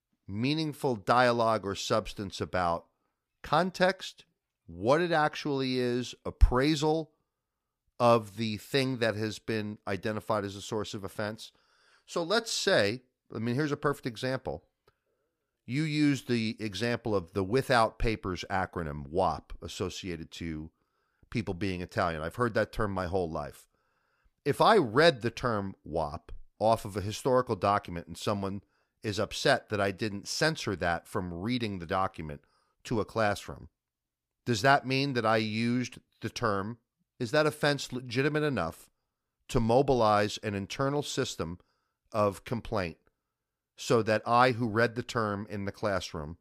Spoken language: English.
meaningful dialogue or substance about context what it actually is appraisal of the thing that has been identified as a source of offense so let's say i mean here's a perfect example you use the example of the without papers acronym wop associated to people being italian i've heard that term my whole life if I read the term wop off of a historical document and someone is upset that I didn't censor that from reading the document to a classroom does that mean that I used the term is that offense legitimate enough to mobilize an internal system of complaint so that I who read the term in the classroom